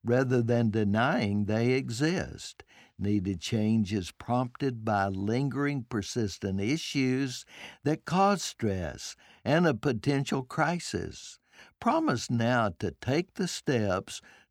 rather than denying they exist. Needed change is prompted by lingering persistent issues that cause stress and a potential crisis. Promise now to take the steps,